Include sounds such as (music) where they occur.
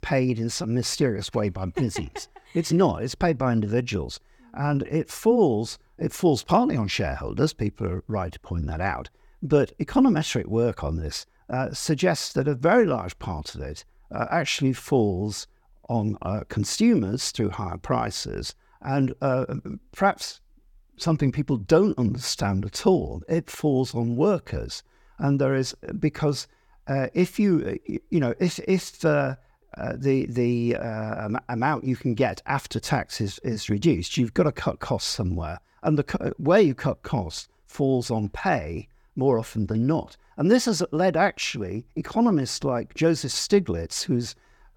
paid in some mysterious way by business. (laughs) it's not. it's paid by individuals. and it falls. it falls partly on shareholders. people are right to point that out. but econometric work on this uh, suggests that a very large part of it uh, actually falls on uh, consumers through higher prices. And uh, perhaps something people don't understand at all—it falls on workers. And there is because uh, if you, you know, if if uh, uh, the the the uh, am- amount you can get after tax is, is reduced, you've got to cut costs somewhere, and the co- where you cut costs falls on pay more often than not. And this has led actually economists like Joseph Stiglitz, who's